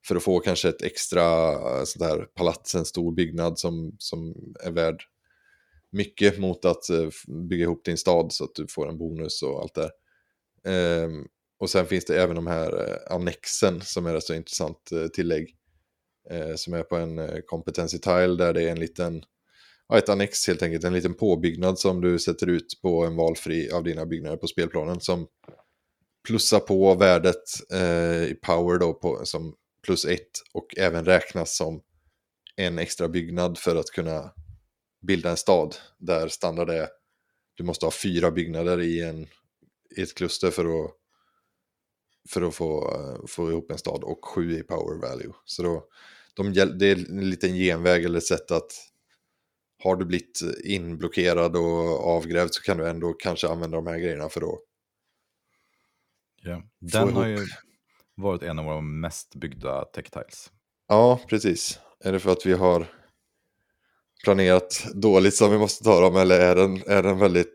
För att få kanske ett extra sånt där, palats, en stor byggnad som, som är värd mycket mot att bygga ihop din stad så att du får en bonus och allt där. Eh, och sen finns det även de här annexen som är ett så intressant tillägg eh, som är på en kompetens i Tile där det är en liten ja, ett annex helt enkelt, en liten påbyggnad som du sätter ut på en valfri av dina byggnader på spelplanen som plussar på värdet eh, i power då på, som plus ett och även räknas som en extra byggnad för att kunna bilda en stad där standard är att du måste ha fyra byggnader i, en, i ett kluster för att, för att få, få ihop en stad och sju i power value. Så då, de, det är en liten genväg eller ett sätt att har du blivit inblockerad och avgrävt så kan du ändå kanske använda de här grejerna för att yeah. Den få Den har ihop. ju varit en av våra mest byggda tech-tiles. Ja, precis. Är det för att vi har planerat dåligt som vi måste ta dem, eller är den, är den